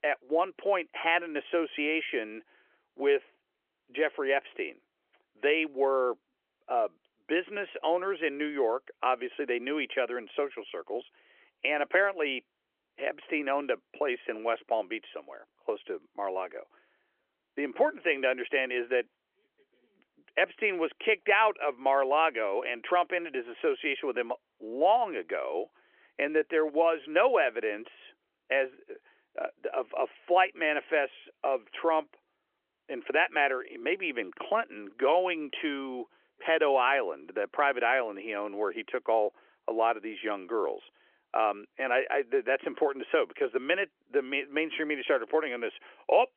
at one point had an association with jeffrey epstein they were uh, business owners in new york obviously they knew each other in social circles and apparently epstein owned a place in west palm beach somewhere close to mar-lago the important thing to understand is that epstein was kicked out of mar-lago and trump ended his association with him long ago and that there was no evidence as uh, of a flight manifests of Trump, and for that matter, maybe even Clinton, going to Pedo Island, the private island he owned, where he took all a lot of these young girls. Um, and I, I th- that's important to show because the minute the ma- mainstream media started reporting on this, oh,